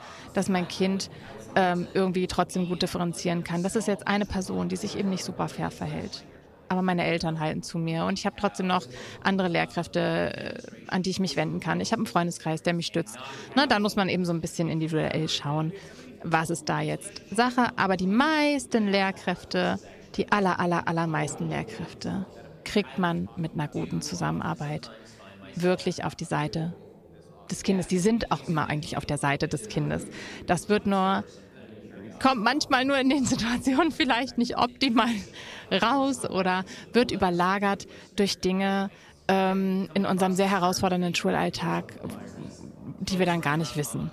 dass mein Kind irgendwie trotzdem gut differenzieren kann. Das ist jetzt eine Person, die sich eben nicht super fair verhält. Aber meine Eltern halten zu mir und ich habe trotzdem noch andere Lehrkräfte, an die ich mich wenden kann. Ich habe einen Freundeskreis, der mich stützt. Da muss man eben so ein bisschen individuell schauen, was ist da jetzt Sache. Aber die meisten Lehrkräfte, die aller, aller, aller meisten Lehrkräfte. Kriegt man mit einer guten Zusammenarbeit wirklich auf die Seite des Kindes? Die sind auch immer eigentlich auf der Seite des Kindes. Das wird nur, kommt manchmal nur in den Situationen vielleicht nicht optimal raus oder wird überlagert durch Dinge ähm, in unserem sehr herausfordernden Schulalltag, die wir dann gar nicht wissen